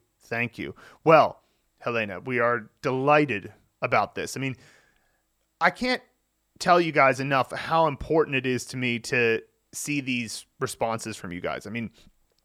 Thank you." Well, Helena, we are delighted about this. I mean, I can't tell you guys enough how important it is to me to See these responses from you guys. I mean,